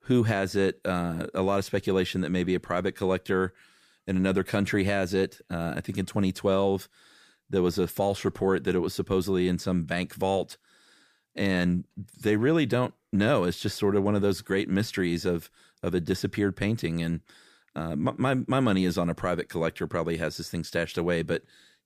who has it. Uh, a lot of speculation that maybe a private collector. And another country has it. Uh, I think in 2012, there was a false report that it was supposedly in some bank vault. And they really don't know. It's just sort of one of those great mysteries of, of a disappeared painting. And uh, my, my money is on a private collector, probably has this thing stashed away. But